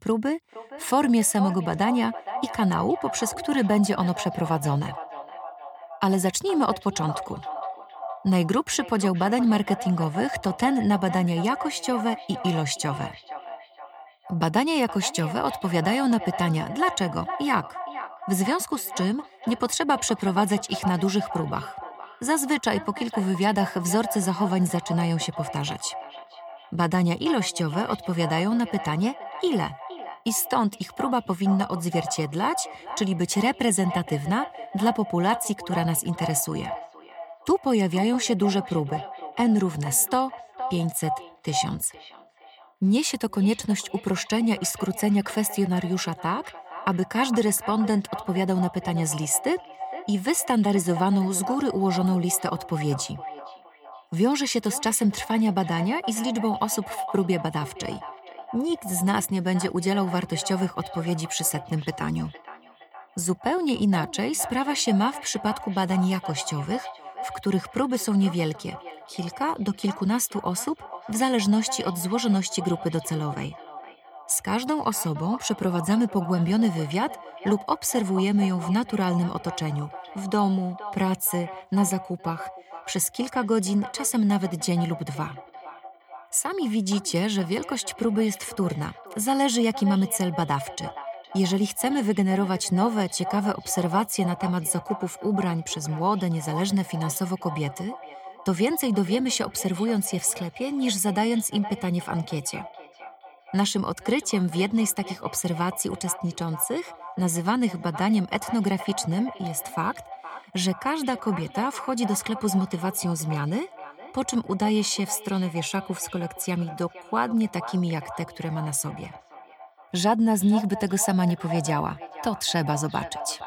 formie samego badania i kanału poprzez który będzie ono przeprowadzone. Ale zacznijmy od początku. Najgrubszy podział badań marketingowych to ten na badania jakościowe i ilościowe. Badania jakościowe odpowiadają na pytania, dlaczego, jak, w związku z czym nie potrzeba przeprowadzać ich na dużych próbach. Zazwyczaj po kilku wywiadach, wzorce zachowań zaczynają się powtarzać. Badania ilościowe odpowiadają na pytanie ile, i stąd ich próba powinna odzwierciedlać czyli być reprezentatywna dla populacji, która nas interesuje. Tu pojawiają się duże próby n równe 100, 500, 1000. Niesie to konieczność uproszczenia i skrócenia kwestionariusza tak, aby każdy respondent odpowiadał na pytania z listy i wystandaryzowaną z góry ułożoną listę odpowiedzi. Wiąże się to z czasem trwania badania i z liczbą osób w próbie badawczej. Nikt z nas nie będzie udzielał wartościowych odpowiedzi przy setnym pytaniu. Zupełnie inaczej sprawa się ma w przypadku badań jakościowych, w których próby są niewielkie, kilka do kilkunastu osób, w zależności od złożoności grupy docelowej. Z każdą osobą przeprowadzamy pogłębiony wywiad lub obserwujemy ją w naturalnym otoczeniu, w domu, pracy, na zakupach, przez kilka godzin, czasem nawet dzień lub dwa. Sami widzicie, że wielkość próby jest wtórna, zależy jaki mamy cel badawczy. Jeżeli chcemy wygenerować nowe, ciekawe obserwacje na temat zakupów ubrań przez młode, niezależne finansowo kobiety, to więcej dowiemy się obserwując je w sklepie niż zadając im pytanie w ankiecie. Naszym odkryciem w jednej z takich obserwacji uczestniczących, nazywanych badaniem etnograficznym, jest fakt, że każda kobieta wchodzi do sklepu z motywacją zmiany, po czym udaje się w stronę wieszaków z kolekcjami dokładnie takimi jak te, które ma na sobie. Żadna z nich by tego sama nie powiedziała. To trzeba zobaczyć.